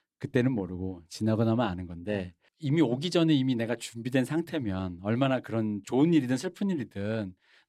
그때는 모르고 지나고 나면 아는 건데 이미 오기 전에 이미 내가 준비된 상태면 얼마나 그런 좋은 일이든 슬픈 일이든.